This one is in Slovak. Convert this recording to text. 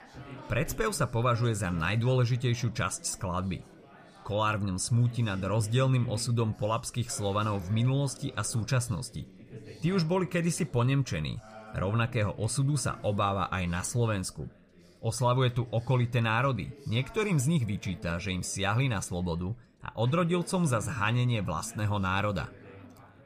Predspev sa považuje za najdôležitejšiu časť skladby. Kolár v ňom smúti nad rozdielnym osudom polapských Slovanov v minulosti a súčasnosti. Tí už boli kedysi ponemčení, rovnakého osudu sa obáva aj na Slovensku, Oslavuje tu okolité národy, niektorým z nich vyčíta, že im siahli na slobodu a odrodil som za zhanenie vlastného národa.